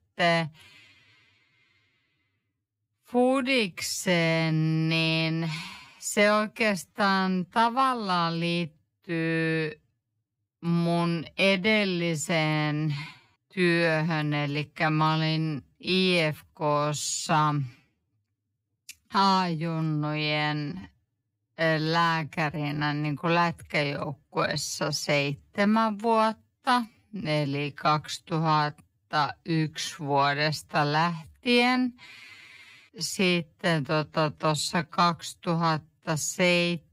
foodikseen, niin se oikeastaan tavallaan liittyy mun edelliseen työhön. Eli mä olin IFKssa A-junnujen lääkärinä, niin kuin lätkäjoukkuessa, seitsemän vuotta, eli 2001 vuodesta lähtien. Sitten tuossa tota,